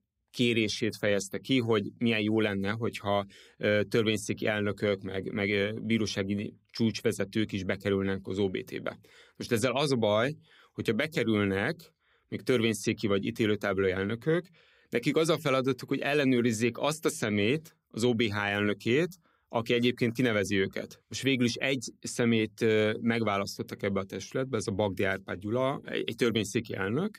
kérését fejezte ki, hogy milyen jó lenne, hogyha törvényszéki elnökök meg, meg bírósági csúcsvezetők is bekerülnek az OBT-be. Most ezzel az a baj, hogyha bekerülnek, még törvényszéki vagy ítélőtábló elnökök, nekik az a feladatuk, hogy ellenőrizzék azt a szemét, az OBH elnökét, aki egyébként kinevezi őket. Most végül is egy szemét megválasztottak ebbe a testületbe, ez a Bagdi Árpád Gyula, egy törvényszéki elnök.